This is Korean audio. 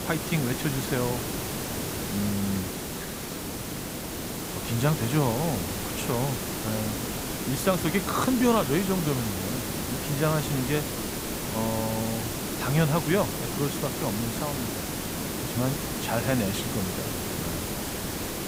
화이팅 외쳐주세요. 음, 어, 긴장 되죠, 그렇죠. 일상 속에 큰 변화죠, 이 정도면은요. 긴장하시는 게, 어, 당연하고요. 네, 그럴 수밖에 없는 상황입니다. 하지만 잘 해내실 겁니다. 네.